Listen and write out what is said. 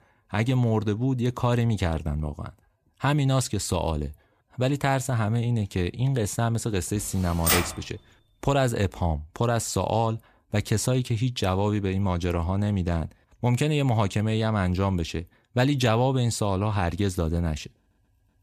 اگه مرده بود یه کاری میکردن واقعا همیناست که سواله ولی ترس همه اینه که این قصه هم مثل قصه سینما بشه پر از اپام، پر از سوال و کسایی که هیچ جوابی به این ماجراها ها نمیدن ممکنه یه محاکمه هم انجام بشه ولی جواب این سالها هرگز داده نشه